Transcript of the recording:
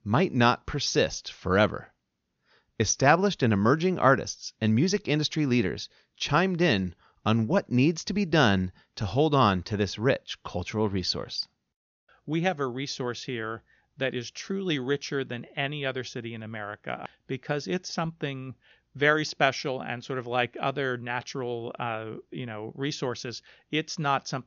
might not persist forever. Established and emerging artists and music industry leaders chimed in. On what needs to be done to hold on to this rich cultural resource? We have a resource here that is truly richer than any other city in America because it's something very special and sort of like other natural, uh, you know, resources. It's not